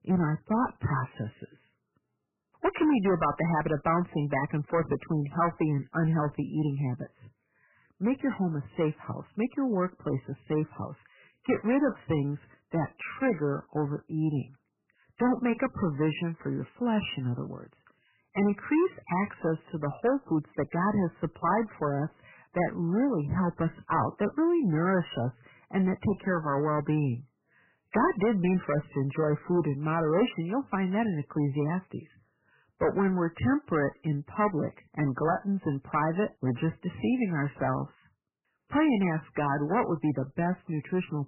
in our thought processes. What can we do about the habit of bouncing back and forth between healthy and unhealthy eating habits? Make your home a safe house. Make your workplace a safe house. Get rid of things that trigger overeating. Don't make a provision for your flesh, in other words. And increase access to the whole foods that God has supplied for us that really help us out, that really nourish us, and that take care of our well being. God did mean for us to enjoy food in moderation, you'll find that in Ecclesiastes. But when we're temperate in public and gluttons in private, we're just deceiving ourselves. Pray and ask God what would be the best nutritional